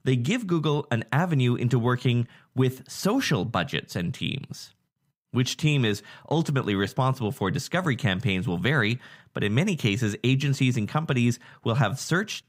They give Google an avenue into working with social budgets and teams. Which team is ultimately responsible for discovery campaigns will vary, but in many cases, agencies and companies will have search,